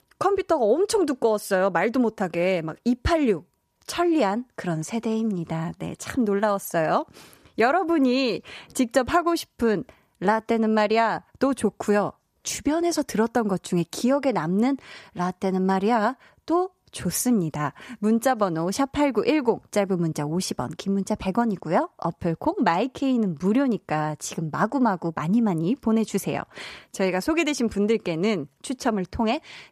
컴퓨터가 엄청 두꺼웠어요. 말도 못하게. 막, 286. 천리안 그런 세대입니다 네참 놀라웠어요 여러분이 직접 하고 싶은 라떼는 말이야 또 좋고요 주변에서 들었던 것 중에 기억에 남는 라떼는 말이야 또 좋습니다 문자 번호 샷8910 짧은 문자 50원 긴 문자 100원이고요 어플 콩 마이케이는 무료니까 지금 마구마구 많이 많이 보내주세요 저희가 소개되신 분들께는 추첨을 통해